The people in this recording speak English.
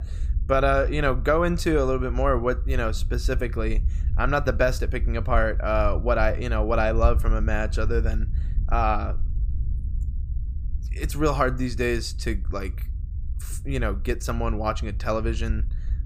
But uh, you know, go into a little bit more. What you know specifically, I'm not the best at picking apart uh, what I you know what I love from a match. Other than uh, it's real hard these days to like f- you know get someone watching a television